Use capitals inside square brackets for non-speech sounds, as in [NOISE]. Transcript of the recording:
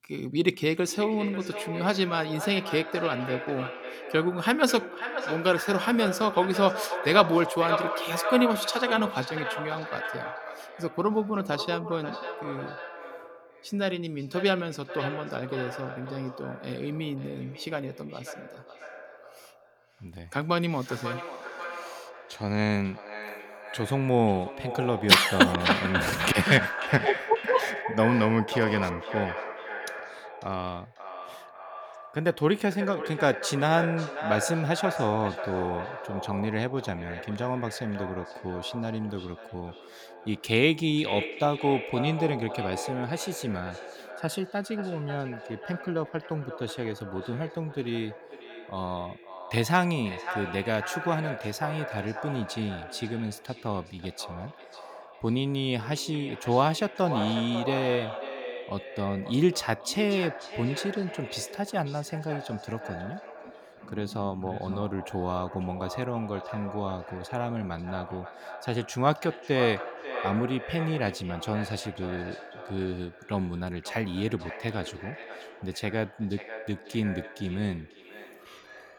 그미을 계획을 세우는 것도 중요하지만 인생이 계획대로 안 되고 결국 하면서 뭔가를 새로 하면서 거기서 내가 뭘 좋아하는지를 계속 끊임없이 찾아가는 과정이 중요한 것 같아요. 그래서 그런 부분을 다시 한번 그 신나리님 인터뷰하면서 또한번더 알게 돼서 굉장히 또 의미 있는 시간이었던 것 같습니다. 네. 강박님은 어떠세요? 저는 조성모 팬클럽이었던 [웃음] 게 [웃음] 너무 너무 기억에 남고 아 어, 근데 돌이켜 생각 그러니까 지난 말씀하셔서 또좀 정리를 해보자면 김장원 박사님도 그렇고 신나림도 그렇고 이 계획이 없다고 본인들은 그렇게 말씀을 하시지만 사실 따지고 보면 그 팬클럽 활동부터 시작해서 모든 활동들이 어 대상이, 그, 내가 추구하는 대상이 다를 뿐이지, 지금은 스타트업이겠지만, 본인이 하시, 좋아하셨던 일의 어떤 일 자체의 본질은 좀 비슷하지 않나 생각이 좀 들었거든요. 그래서 뭐 언어를 좋아하고 뭔가 새로운 걸 탐구하고 사람을 만나고, 사실 중학교 때 아무리 팬이라지만, 저는 사실 그, 그 그런 문화를 잘 이해를 못해가지고, 근데 제가 느, 느낀 느낌은,